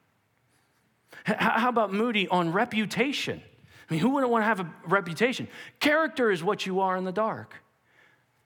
How about Moody on reputation? I mean, who wouldn't want to have a reputation? Character is what you are in the dark.